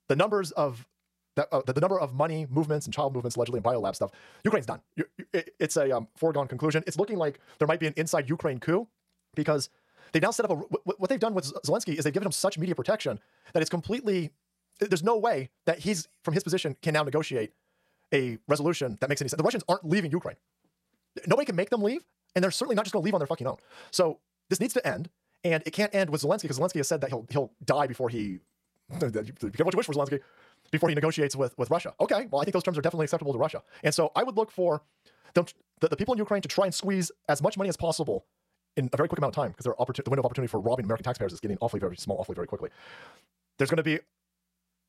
the numbers of that uh, the, the number of money movements and child movements allegedly and biolab stuff. Ukraine's done. It's a um, foregone conclusion. It's looking like there might be an inside Ukraine coup because they've now set up a. What they've done with Zelensky is they've given him such media protection that it's completely. There's no way that he's, from his position, can now negotiate a resolution that makes any sense. The Russians aren't leaving Ukraine. Nobody can make them leave and they're certainly not just going to leave on their fucking own. So this needs to end and it can't end with Zelensky because Zelensky has said that he'll he'll die before he be careful what you wish for Zelensky before he negotiates with with Russia. Okay, well I think those terms are definitely acceptable to Russia. And so I would look for the the, the people in Ukraine to try and squeeze as much money as possible. In a very quick amount of time, because opportun- the window of opportunity for robbing American taxpayers is getting awfully very small, awfully very quickly. There's going to be